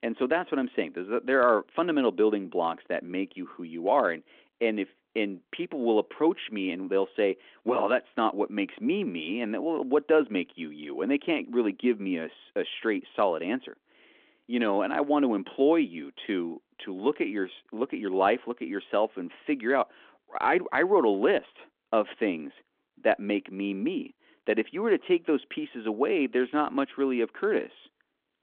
And so that's what I'm saying. There's, there are fundamental building blocks that make you who you are. And and if and people will approach me and they'll say, well, that's not what makes me me. And that, well, what does make you you? And they can't really give me a, a straight solid answer, you know. And I want to employ you to to look at, your, look at your life, look at yourself, and figure out. I, I wrote a list of things that make me me. That if you were to take those pieces away, there's not much really of Curtis.